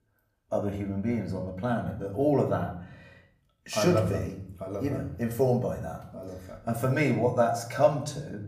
Other human beings on the planet—that all of that should I love be, that. I love you that. know, informed by that. I love that. And for me, what that's come to,